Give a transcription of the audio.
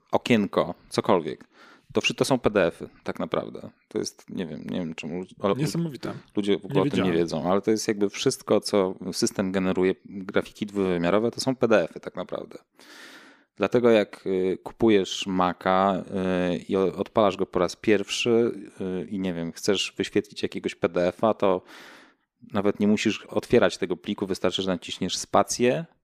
okienko, cokolwiek. To wszystko są PDF-y tak naprawdę. To jest, nie wiem, nie wiem czemu czym... ludzie nie o tym widziałem. nie wiedzą, ale to jest jakby wszystko co system generuje, grafiki dwuwymiarowe, to są PDF-y tak naprawdę. Dlatego jak kupujesz Maca i odpalasz go po raz pierwszy i nie wiem, chcesz wyświetlić jakiegoś PDF-a, to nawet nie musisz otwierać tego pliku, wystarczy, że naciśniesz spację.